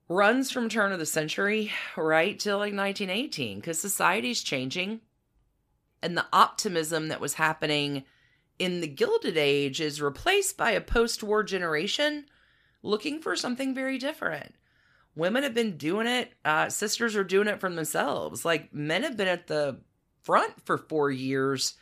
runs from turn of the century right till like 1918 because society's changing and the optimism that was happening in the gilded age is replaced by a post-war generation looking for something very different women have been doing it uh, sisters are doing it for themselves like men have been at the front for four years